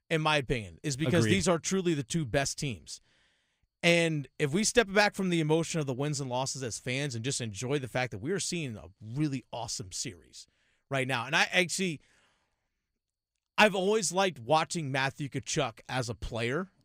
in my opinion, is because Agreed. these are truly the two best teams. And if we step back from the emotion of the wins and losses as fans and just enjoy the fact that we are seeing a really awesome series right now, and I actually. I've always liked watching Matthew Kachuk as a player